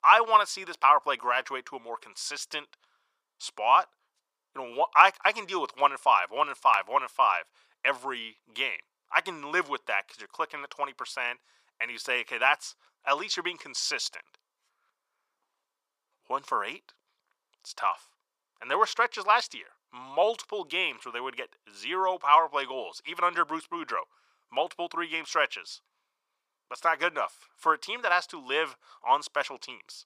I want to see this power play graduate to a more consistent spot. You know, I I can deal with 1 in 5. 1 in 5. 1 in 5 every game. I can live with that cuz you're clicking at 20% and you say okay, that's at least you're being consistent. 1 for 8? It's tough. And there were stretches last year, multiple games where they would get zero power play goals even under Bruce Boudreaux, Multiple 3 game stretches. That's not good enough. For a team that has to live on special teams,